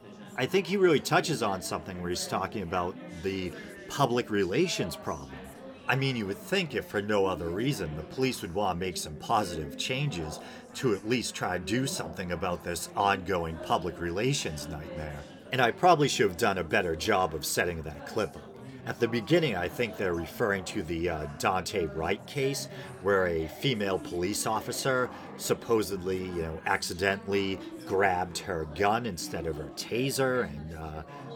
uh, I think he really touches on something where he's talking about the public relations problem. I mean, you would think if for no other reason, the police would want to make some positive changes to at least try to do something about this ongoing public relations nightmare. And I probably should have done a better job of setting that clip up. At the beginning, I think they're referring to the uh, Dante Wright case, where a female police officer supposedly, you know, accidentally grabbed her gun instead of her taser and uh,